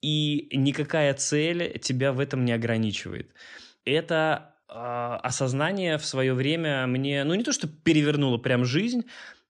и никакая цель тебя в этом не ограничивает, это... Осознание в свое время мне, ну не то что перевернуло прям жизнь,